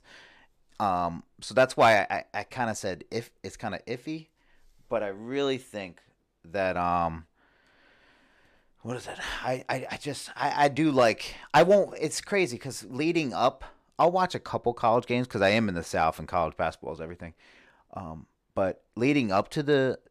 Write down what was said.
Um, so that's why I, I kind of said if it's kind of iffy, but I really think that um, what is that? I, I, I just I, I do like I won't. It's crazy because leading up, I'll watch a couple college games because I am in the South and college basketball is everything. Um, but leading up to the